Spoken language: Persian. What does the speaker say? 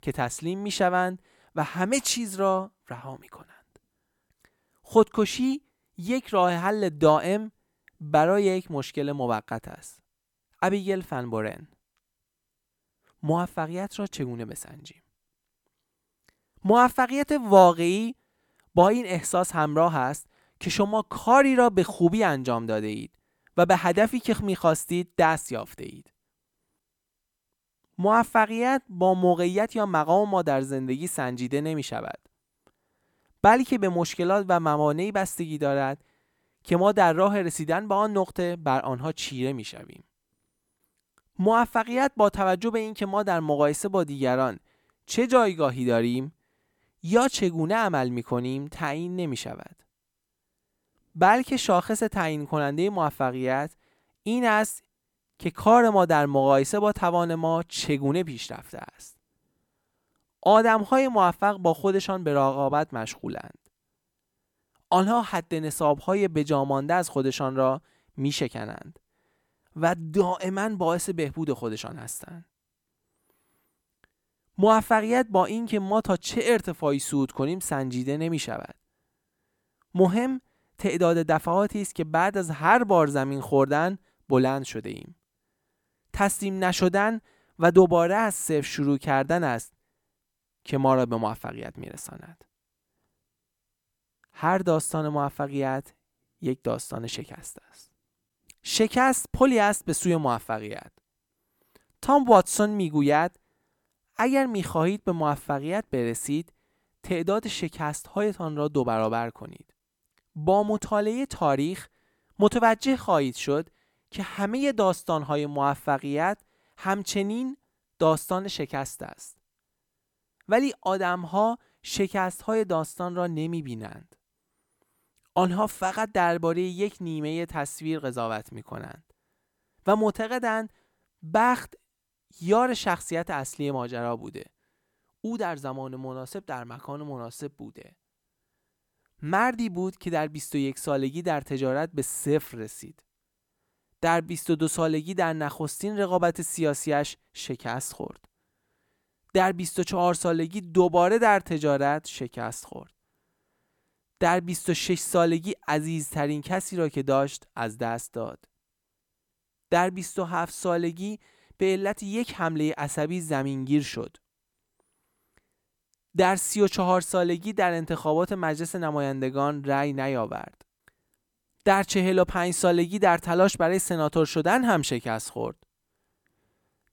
که تسلیم می شوند و همه چیز را رها می کنند. خودکشی یک راه حل دائم برای یک مشکل موقت است. ابیگل فنبورن موفقیت را چگونه بسنجیم؟ موفقیت واقعی با این احساس همراه است که شما کاری را به خوبی انجام داده اید و به هدفی که میخواستید دست یافته اید. موفقیت با موقعیت یا مقام ما در زندگی سنجیده نمی شود. بلکه به مشکلات و موانعی بستگی دارد که ما در راه رسیدن به آن نقطه بر آنها چیره می شویم. موفقیت با توجه به این که ما در مقایسه با دیگران چه جایگاهی داریم یا چگونه عمل می کنیم تعیین نمی شود. بلکه شاخص تعیین کننده موفقیت این است که کار ما در مقایسه با توان ما چگونه پیشرفته است. آدم های موفق با خودشان به رقابت مشغولند. آنها حد نصاب های به از خودشان را می شکنند و دائما باعث بهبود خودشان هستند. موفقیت با این که ما تا چه ارتفاعی سود کنیم سنجیده نمی شود. مهم تعداد دفعاتی است که بعد از هر بار زمین خوردن بلند شده ایم تسلیم نشدن و دوباره از صفر شروع کردن است که ما را به موفقیت میرساند هر داستان موفقیت یک داستان شکست است شکست پلی است به سوی موفقیت تام واتسون میگوید اگر میخواهید به موفقیت برسید تعداد شکست هایتان را دو برابر کنید با مطالعه تاریخ متوجه خواهید شد که همه داستانهای موفقیت همچنین داستان شکست است ولی آدمها شکستهای داستان را نمی بینند آنها فقط درباره یک نیمه تصویر قضاوت می کنند و معتقدند بخت یار شخصیت اصلی ماجرا بوده او در زمان مناسب در مکان مناسب بوده مردی بود که در 21 سالگی در تجارت به صفر رسید. در 22 سالگی در نخستین رقابت سیاسیش شکست خورد. در 24 سالگی دوباره در تجارت شکست خورد. در 26 سالگی عزیزترین کسی را که داشت از دست داد. در 27 سالگی به علت یک حمله عصبی زمینگیر شد در سی و چهار سالگی در انتخابات مجلس نمایندگان رأی نیاورد. در چهل و پنج سالگی در تلاش برای سناتور شدن هم شکست خورد.